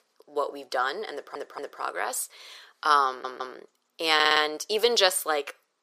what we've done and the progress, um, and even just like